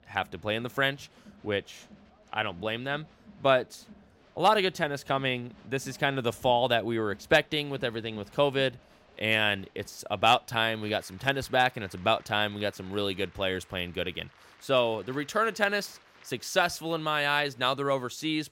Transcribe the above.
have to play in the French, which I don't blame them. But a lot of good tennis coming. This is kind of the fall that we were expecting with everything with COVID, and it's about time we got some tennis back and it's about time we got some really good players playing good again. So, the return of tennis successful in my eyes. Now they're overseas